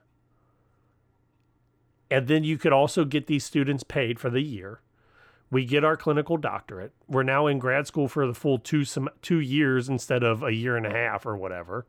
and then you could also get these students paid for the year. We get our clinical doctorate. We're now in grad school for the full two some, two years instead of a year and a half or whatever.